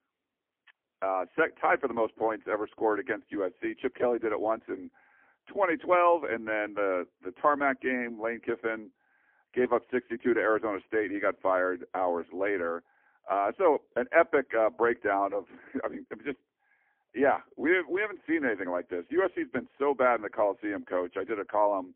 set, tied for the most points ever scored against USC. Chip Kelly did it once in twenty twelve, and then the the tarmac game. Lane Kiffin. Gave up 62 to Arizona State. He got fired hours later. Uh, so an epic uh, breakdown of, I mean, just yeah, we have, we haven't seen anything like this. USC's been so bad in the Coliseum, Coach. I did a column: